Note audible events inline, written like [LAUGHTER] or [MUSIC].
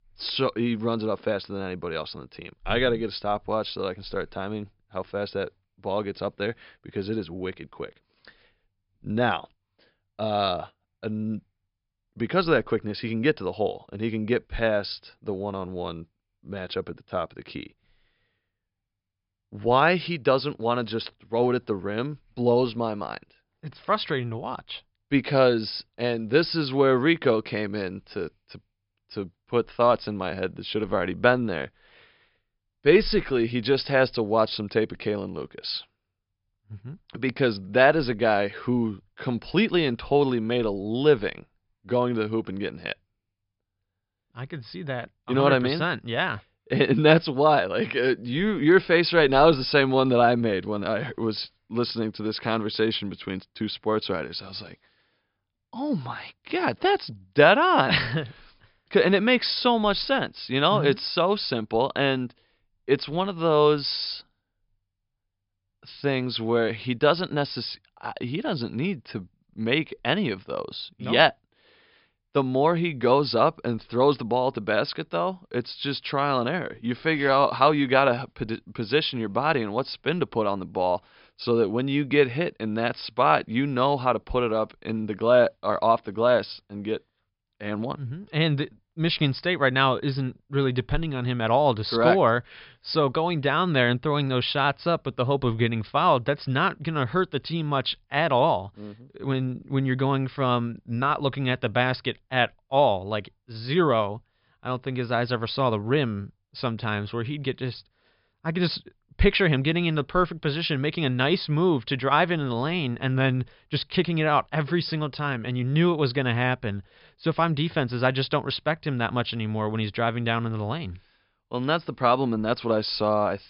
So he runs it up faster than anybody else on the team. I got to get a stopwatch so that I can start timing how fast that ball gets up there because it is wicked quick. Now, uh, and because of that quickness, he can get to the hole and he can get past the one-on-one matchup at the top of the key. Why he doesn't want to just throw it at the rim blows my mind. It's frustrating to watch because, and this is where Rico came in to, to to put thoughts in my head that should have already been there. Basically, he just has to watch some tape of Kalen Lucas mm-hmm. because that is a guy who completely and totally made a living going to the hoop and getting hit. I could see that. 100%, you know what I mean? Yeah. And, and that's why, like, uh, you your face right now is the same one that I made when I was listening to this conversation between t- two sports writers i was like oh my god that's dead on [LAUGHS] and it makes so much sense you know mm-hmm. it's so simple and it's one of those things where he doesn't necessarily uh, he doesn't need to make any of those nope. yet the more he goes up and throws the ball at the basket though it's just trial and error you figure out how you gotta p- position your body and what spin to put on the ball so that when you get hit in that spot you know how to put it up in the gla- or off the glass and get and one mm-hmm. and Michigan state right now isn't really depending on him at all to Correct. score so going down there and throwing those shots up with the hope of getting fouled that's not going to hurt the team much at all mm-hmm. when when you're going from not looking at the basket at all like zero i don't think his eyes ever saw the rim sometimes where he'd get just i could just picture him getting in the perfect position making a nice move to drive into the lane and then just kicking it out every single time and you knew it was going to happen so if i'm defenses i just don't respect him that much anymore when he's driving down into the lane well and that's the problem and that's what i saw i